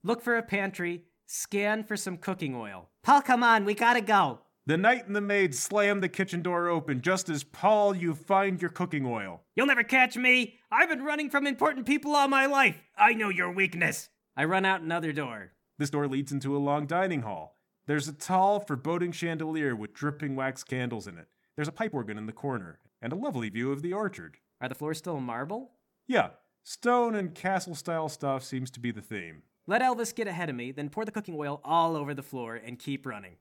Look for a pantry. Scan for some cooking oil. Paul, come on. We gotta go. The knight and the maid slam the kitchen door open just as Paul, you find your cooking oil. You'll never catch me! I've been running from important people all my life! I know your weakness! I run out another door. This door leads into a long dining hall. There's a tall, foreboding chandelier with dripping wax candles in it. There's a pipe organ in the corner, and a lovely view of the orchard. Are the floors still marble? Yeah, stone and castle style stuff seems to be the theme. Let Elvis get ahead of me, then pour the cooking oil all over the floor and keep running.